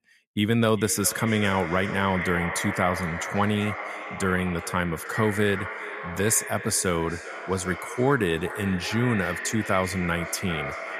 Even though this is coming out right now during 2020, during the time of COVID, this episode was recorded in June of 2019.